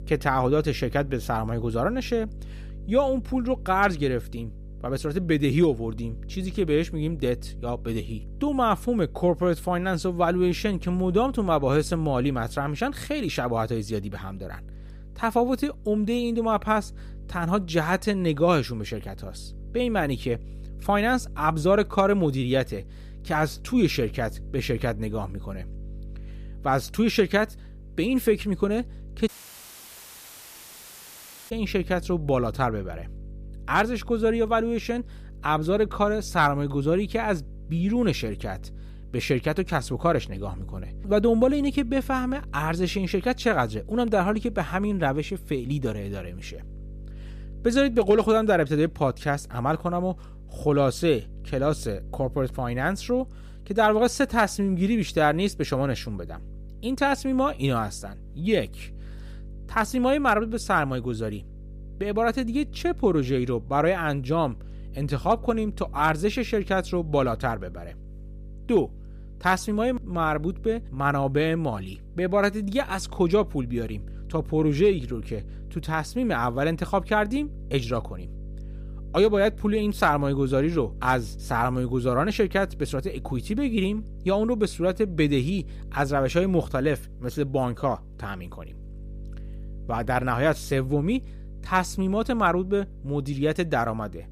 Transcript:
که تعهدات شرکت به سرمایه گذارانشه یا اون پول رو قرض گرفتیم و به صورت بدهی آوردیم چیزی که بهش میگیم دت یا بدهی دو مفهوم کورپرات فایننس و والویشن که مدام تو مباحث مالی مطرح میشن خیلی شباهت های زیادی به هم دارن تفاوت عمده این دو مبحث تنها جهت نگاهشون به شرکت هاست. به این معنی که فایننس ابزار کار مدیریته که از توی شرکت به شرکت نگاه میکنه و از توی شرکت به این فکر میکنه که این شرکت رو بالاتر ببره ارزش گذاری یا والویشن ابزار کار سرمایه گذاری که از بیرون شرکت به شرکت و کسب و کارش نگاه میکنه و دنبال اینه که بفهمه ارزش این شرکت چقدره اونم در حالی که به همین روش فعلی داره اداره میشه بذارید به قول خودم در ابتدای پادکست عمل کنم و خلاصه کلاس کارپورت فایننس رو که در واقع سه تصمیم گیری بیشتر نیست به شما نشون بدم این تصمیم ها اینا هستن یک تصمیم های مربوط به سرمایه گذاری به عبارت دیگه چه پروژه ای رو برای انجام انتخاب کنیم تا ارزش شرکت رو بالاتر ببره دو تصمیم های مربوط به منابع مالی به عبارت دیگه از کجا پول بیاریم تا پروژه ای رو که تو تصمیم اول انتخاب کردیم اجرا کنیم آیا باید پول این سرمایه گذاری رو از سرمایه گذاران شرکت به صورت اکویتی بگیریم یا اون رو به صورت بدهی از روش های مختلف مثل بانک ها تأمین کنیم و در نهایت سومی تصمیمات مربوط به مدیریت درآمده